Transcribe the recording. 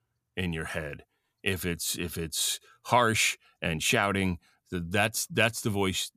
in your head. If it's if it's harsh and shouting, that's that's the voice.